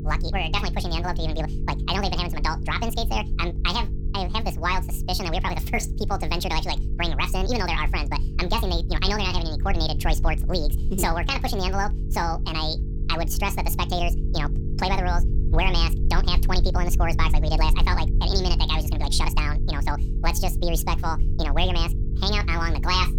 lucky we're definitely pushing the envelope to even be able like i know they've been having some adult drop-in skates there i'm i have i have this wild suspicion that we're probably the first people to venture to actually like bring refs in even though they're our friends but i'm guessing they you know i know they're not having any coordinated troy sports leagues mm-hmm. so we're kind of pushing the envelope so and i i would stress that the spectators you know play by the rules wear a mask don't have 20 people in the scores box like we did last i felt like at any minute that guy was just going to be like shut us down you know so let's just be respectful you know, wear your mask. Hang out along the glass.